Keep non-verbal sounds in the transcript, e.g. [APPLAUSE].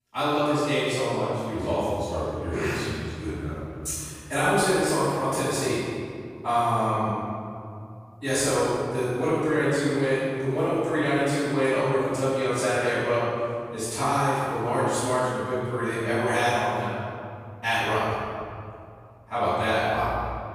I love his game so much. He was awful to start the year. [LAUGHS] He's good now. And I will say this on on Tennessee. Um, yeah, so the one hundred three ninety two win, the one hundred three ninety two win over Kentucky on Saturday at Rupp is tied for the largest margin of victory they've ever had on them at Rupp. How about that? Wow,